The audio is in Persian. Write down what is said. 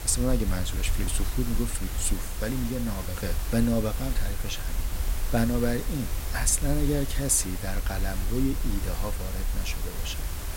اون اگه منظورش فیلسوف بود میگه فیلسوف ولی میگه نابغه و نابغه هم تعریفش همینه بنابراین اصلا اگر کسی در قلم روی وارد نشده باشه